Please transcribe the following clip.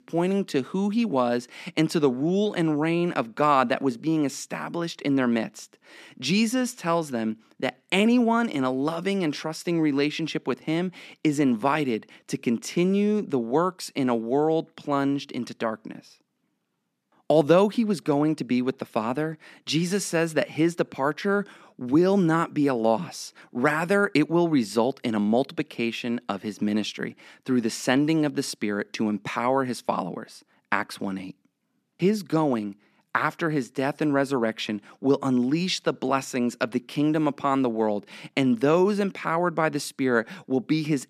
pointing to who he was and to the rule and reign of God that was being established in their midst. Jesus tells them that anyone in a loving and trusting relationship with him is invited to continue the works in a world plunged into darkness. Although he was going to be with the Father, Jesus says that his departure will not be a loss. Rather, it will result in a multiplication of his ministry through the sending of the Spirit to empower his followers. Acts 1 8. His going after his death and resurrection will unleash the blessings of the kingdom upon the world, and those empowered by the Spirit will be his